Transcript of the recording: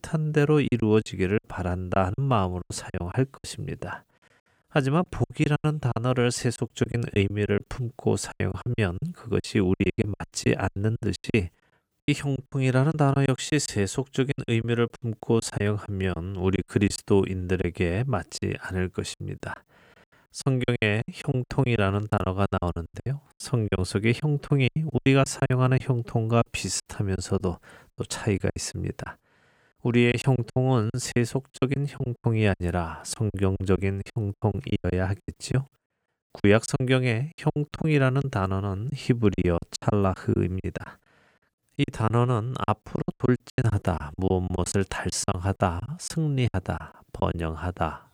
이루어지기를 바란다 하는 마음으로 사용할 것입니다. 하지만, 복이라는 단어를 세속적인 의미를 품고 사용하면 그것이 우리에게 맞지 않는 듯이, 이 형통이라는 단어 역시 세속적인 의미를 품고 사용하면 우리 그리스도인들에게 맞지 않을 것입니다. 성경에 형통이라는 단어가 나오는데요. 성경 속의 형통이 우리가 사용하는 형통과 비슷하면서도 또 차이가 있습니다. 우리의 형통은 세속적인 형통이 아니라 성경적인 형통이어야 하겠지요? 구약 성경의 형통이라는 단어는 히브리어 찰라흐입니다. 이 단어는 앞으로 돌진하다, 무엇 무엇을 달성하다, 승리하다, 번영하다,